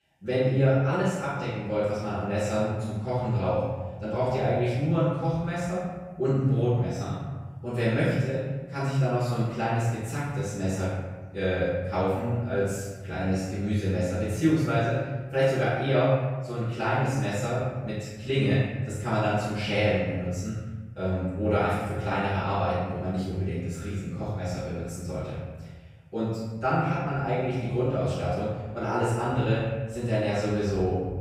Wenn ihr alles abdecken wollt, was man an Messern zum Kochen braucht, dann braucht ihr eigentlich nur ein Kochmesser und ein Brotmesser. Und wer möchte, kann sich dann noch so ein kleines gezacktes Messer äh, kaufen als kleines Gemüsemesser, beziehungsweise vielleicht sogar eher so ein kleines Messer mit Klinge. Das kann man dann zum Schälen benutzen. Ähm, oder einfach für kleinere Arbeiten, wo man nicht unbedingt das Riesenkochmesser benutzen sollte. Und dann hat man eigentlich die Grundausstattung und alles andere sind dann ja sowieso